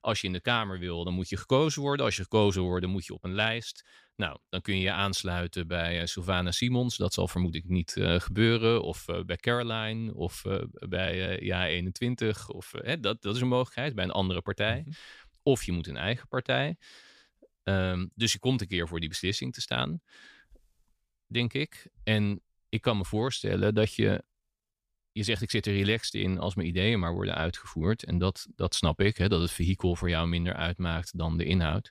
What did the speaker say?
Als je in de Kamer wil. Dan moet je gekozen worden. Als je gekozen wordt. moet je op een lijst. Nou, Dan kun je je aansluiten bij uh, Sylvana Simons. Dat zal vermoedelijk niet uh, gebeuren. Of uh, bij Caroline. Of uh, bij uh, JA21. Uh, dat, dat is een mogelijkheid. Bij een andere partij. Mm-hmm. Of je moet een eigen partij. Uh, dus je komt een keer voor die beslissing te staan. Denk ik. En... Ik kan me voorstellen dat je, je zegt, ik zit er relaxed in als mijn ideeën maar worden uitgevoerd. En dat, dat snap ik, hè, dat het vehikel voor jou minder uitmaakt dan de inhoud.